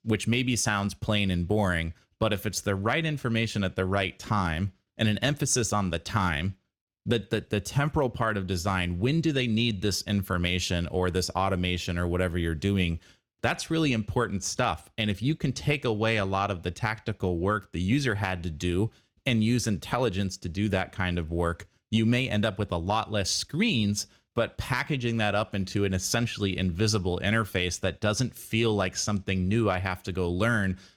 which maybe sounds plain and boring but if it's the right information at the right time and an emphasis on the time that the, the temporal part of design when do they need this information or this automation or whatever you're doing that's really important stuff and if you can take away a lot of the tactical work the user had to do and use intelligence to do that kind of work you may end up with a lot less screens but packaging that up into an essentially invisible interface that doesn't feel like something new i have to go learn